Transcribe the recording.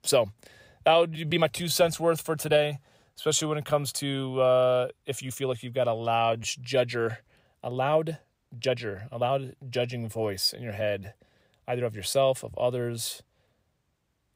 so that would be my two cents worth for today especially when it comes to uh, if you feel like you've got a loud judger a loud judger a loud judging voice in your head either of yourself of others